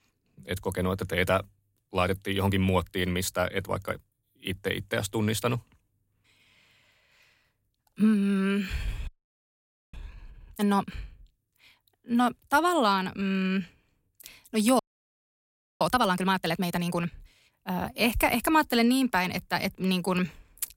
Et kokenut, että teitä laitettiin johonkin muottiin, mistä et vaikka itse itseäsi tunnistanut? Mm, no, no, tavallaan, mm, no joo, tavallaan kyllä mä että meitä niin kuin, ehkä, ehkä mä ajattelen niin päin, että, että niin kuin,